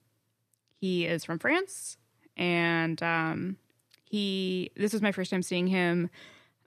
he is from France, and um, he. This was my first time seeing him.